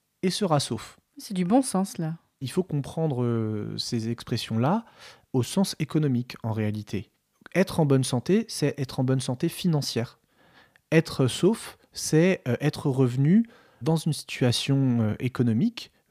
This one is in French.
et sera sauf. C'est du bon sens là. Il faut comprendre euh, ces expressions là au sens économique en réalité. Donc, être en bonne santé, c'est être en bonne santé financière. Être sauf, c'est être revenu dans une situation économique